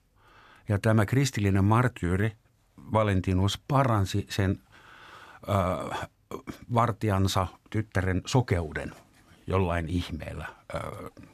ja tämä kristillinen martyyri Valentinus paransi sen ö, vartiansa tyttären sokeuden jollain ihmeellä. Ö,